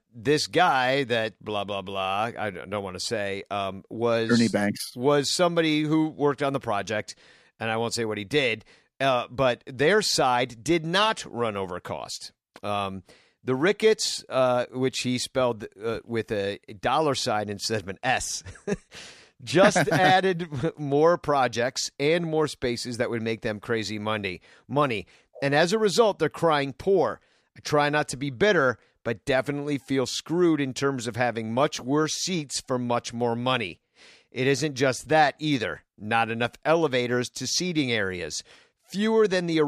this guy that blah, blah, blah, i don't, don't want to say um, was Journey banks, was somebody who worked on the project, and i won't say what he did, uh, but their side did not run over cost. Um, the rickets uh, which he spelled uh, with a dollar sign instead of an s just added more projects and more spaces that would make them crazy money money and as a result they're crying poor i try not to be bitter but definitely feel screwed in terms of having much worse seats for much more money it isn't just that either not enough elevators to seating areas fewer than the